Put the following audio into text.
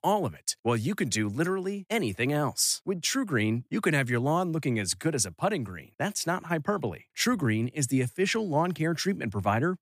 all of it, while well, you can do literally anything else. With True Green, you can have your lawn looking as good as a putting green. That's not hyperbole. True green is the official lawn care treatment provider